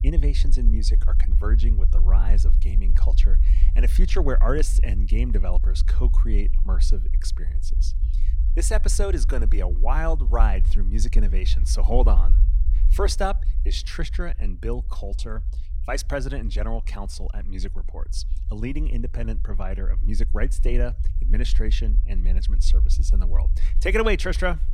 innovations in music are converging with the rise of gaming culture and a future where artists and game developers co create immersive experiences. This episode is going to be a wild ride through music innovation, so hold on. First up is Tristra and Bill Coulter. Vice President and General Counsel at Music Reports, a leading independent provider of music rights data, administration, and management services in the world. Take it away, Tristra.